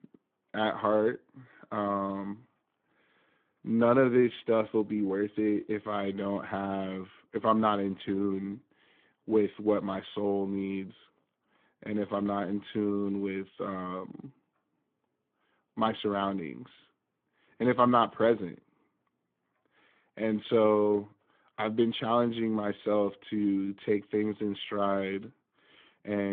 at heart, um, none of this stuff will be worth it if I don't have, if I'm not in tune with what my soul needs, and if I'm not in tune with um, my surroundings, and if I'm not present. And so I've been challenging myself to take things in stride.